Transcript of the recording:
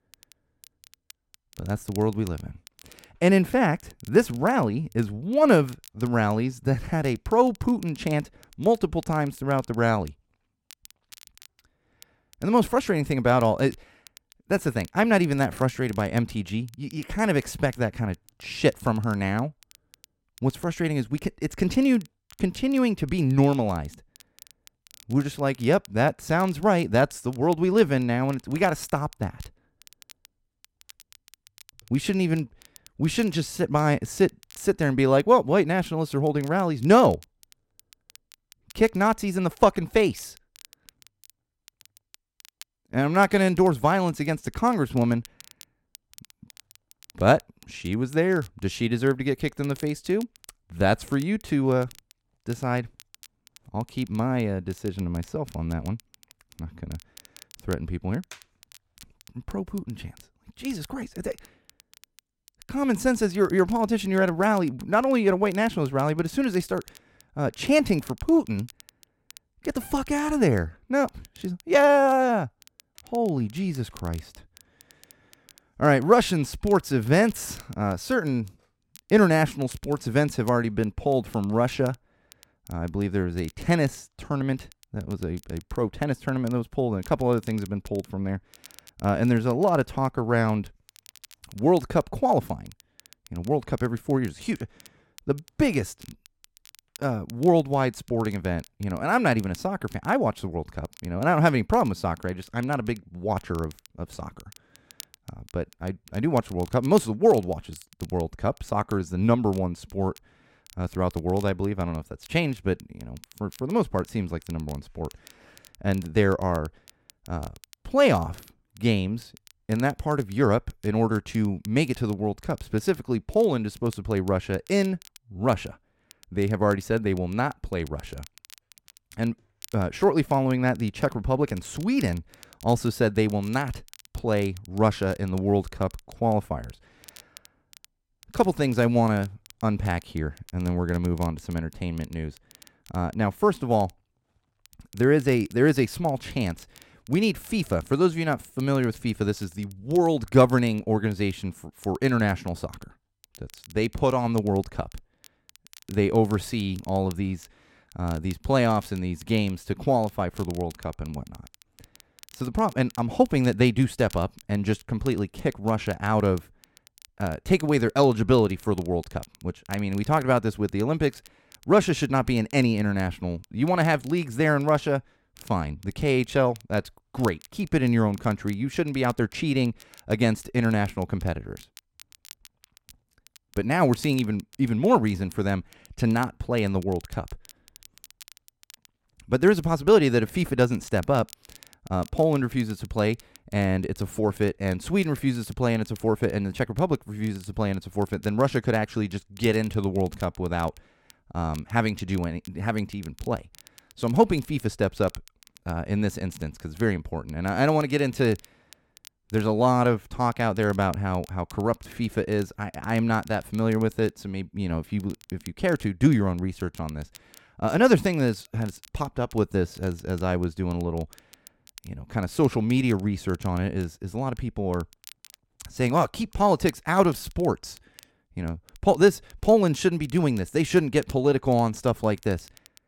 But that's the world we live in. And in fact, this rally is one of the rallies that had a pro-Putin chant multiple times throughout the rally. And the most frustrating thing about all it—that's the thing—I'm not even that frustrated by MTG. You, you kind of expect that kind of shit from her now. What's frustrating is we—it's continued continuing to be normalized. we're just like, yep, that sounds right. that's the world we live in now, and it's, we got to stop that. we shouldn't even, we shouldn't just sit by, sit, sit there and be like, well, white nationalists are holding rallies. no. kick nazis in the fucking face. and i'm not going to endorse violence against a congresswoman. but she was there. does she deserve to get kicked in the face too? that's for you to, uh, Decide. I'll keep my uh, decision to myself on that one. I'm not going to threaten people here. Pro Putin chants. Like, Jesus Christ. Is Common sense says you're, you're a politician, you're at a rally. Not only are you at a white nationalist rally, but as soon as they start uh, chanting for Putin, get the fuck out of there. No. She's, like, yeah. Holy Jesus Christ. All right. Russian sports events. Uh, certain international sports events have already been pulled from Russia. I believe there was a tennis tournament that was a, a pro tennis tournament that was pulled, and a couple other things have been pulled from there. Uh, and there's a lot of talk around World Cup qualifying. You know, World Cup every four years is huge, the biggest uh, worldwide sporting event. You know, and I'm not even a soccer fan. I watch the World Cup, you know, and I don't have any problem with soccer. I just, I'm not a big watcher of, of soccer. Uh, but I, I do watch the World Cup. Most of the world watches the World Cup, soccer is the number one sport. Uh, throughout the world I believe I don't know if that's changed but you know for for the most part it seems like the number one sport and there are uh, playoff games in that part of Europe in order to make it to the World Cup specifically Poland is supposed to play Russia in Russia they have already said they will not play Russia and uh, shortly following that the Czech Republic and Sweden also said they will not play Russia in the World Cup qualifiers a couple things I want to unpack here and then we're gonna move on to some entertainment news. Uh, now, first of all, there is a there is a small chance. We need FIFA. For those of you not familiar with FIFA, this is the world governing organization for, for international soccer. That's they put on the World Cup. They oversee all of these uh, these playoffs and these games to qualify for the World Cup and whatnot. So the problem and I'm hoping that they do step up and just completely kick Russia out of uh, take away their eligibility for the World Cup, which I mean, we talked about this with the Olympics. Russia should not be in any international. You want to have leagues there in Russia? Fine, the KHL, that's great. Keep it in your own country. You shouldn't be out there cheating against international competitors. But now we're seeing even even more reason for them to not play in the World Cup. But there is a possibility that if FIFA doesn't step up, uh, Poland refuses to play. And it's a forfeit, and Sweden refuses to play, and it's a forfeit, and the Czech Republic refuses to play, and it's a forfeit. Then Russia could actually just get into the World Cup without um, having to do any, having to even play. So I'm hoping FIFA steps up uh, in this instance because it's very important. And I, I don't want to get into. There's a lot of talk out there about how, how corrupt FIFA is. I am not that familiar with it, so maybe you know if you if you care to do your own research on this. Uh, another thing that is, has popped up with this as as I was doing a little. You know, kind of social media research on it is, is a lot of people are saying, oh, well, keep politics out of sports. You know, this Poland shouldn't be doing this. They shouldn't get political on stuff like this.